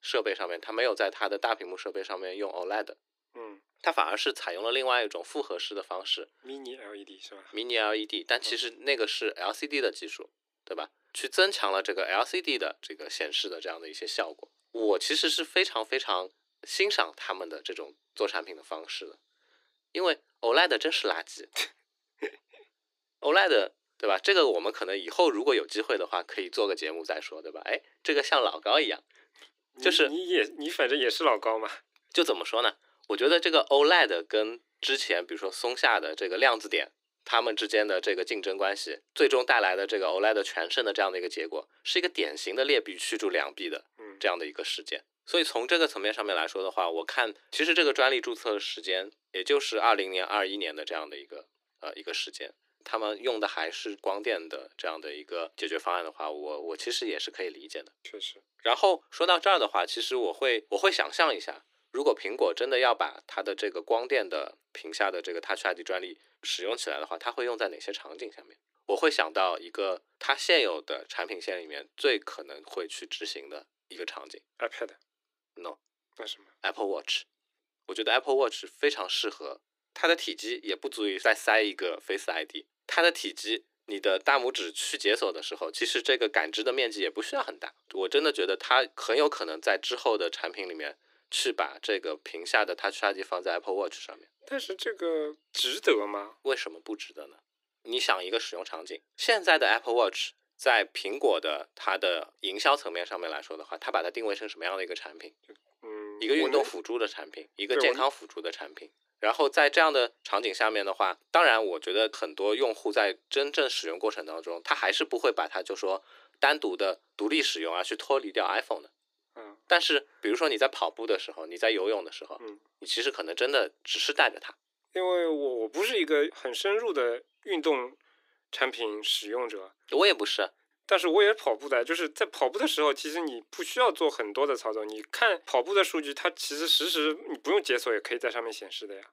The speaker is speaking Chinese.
设备上面，它没有在它的大屏幕设备上面用 OLED。嗯，它反而是采用了另外一种复合式的方式，Mini LED 是吧？Mini LED，但其实那个是 LCD 的技术，嗯、对吧？去增强了这个 LCD 的这个显示的这样的一些效果，我其实是非常非常欣赏他们的这种做产品的方式的，因为 OLED 真是垃圾，OLED 对吧？这个我们可能以后如果有机会的话，可以做个节目再说，对吧？哎，这个像老高一样，就是你,你也你反正也是老高嘛，就怎么说呢？我觉得这个 OLED 跟之前比如说松下的这个量子点。他们之间的这个竞争关系，最终带来的这个 OLED 全胜的这样的一个结果，是一个典型的劣币驱逐良币的，嗯，这样的一个事件、嗯。所以从这个层面上面来说的话，我看其实这个专利注册的时间，也就是二零年、二一年的这样的一个呃一个时间，他们用的还是光电的这样的一个解决方案的话，我我其实也是可以理解的。确实。然后说到这儿的话，其实我会我会想象一下。如果苹果真的要把它的这个光电的屏下的这个 Touch ID 专利使用起来的话，它会用在哪些场景下面？我会想到一个它现有的产品线里面最可能会去执行的一个场景：iPad。No，那什么？Apple Watch。我觉得 Apple Watch 非常适合，它的体积也不足以再塞一个 Face ID。它的体积，你的大拇指去解锁的时候，其实这个感知的面积也不需要很大。我真的觉得它很有可能在之后的产品里面。去把这个屏下的它其机放在 Apple Watch 上面，但是这个值得吗？为什么不值得呢？你想一个使用场景，现在的 Apple Watch 在苹果的它的营销层面上面来说的话，它把它定位成什么样的一个产品？嗯，一个运动辅助的产品，一个健康辅助的产品。然后在这样的场景下面的话，当然，我觉得很多用户在真正使用过程当中，他还是不会把它就说单独的独立使用，而去脱离掉 iPhone 的。嗯，但是比如说你在跑步的时候，你在游泳的时候，嗯，你其实可能真的只是带着它。因为我我不是一个很深入的运动产品使用者，我也不是。但是我也跑步的，就是在跑步的时候，其实你不需要做很多的操作。你看跑步的数据，它其实实时你不用解锁也可以在上面显示的呀